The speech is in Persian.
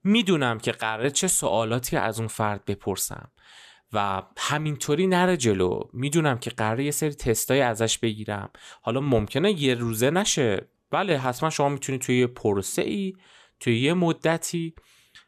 میدونم که قراره چه سوالاتی از اون فرد بپرسم و همینطوری نره جلو میدونم که قراره یه سری تستای ازش بگیرم حالا ممکنه یه روزه نشه بله حتما شما میتونید توی یه پروسه ای توی یه مدتی